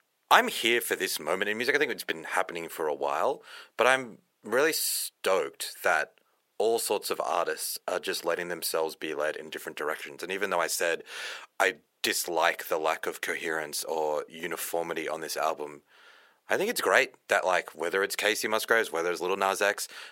I'm here for this moment in music. I think it's been happening for a while, but I'm really stoked that all sorts of artists are just letting themselves be led in different directions. And even though I said I. Dislike the lack of coherence or uniformity on this album. I think it's great that, like, whether it's Casey Musgraves, whether it's Little X